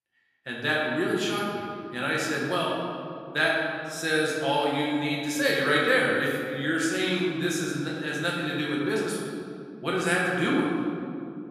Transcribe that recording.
and that really shocked me. And I said, "Well, that." Says all you need to say right there. If you're saying this is has nothing to do with business, what does it have to do with?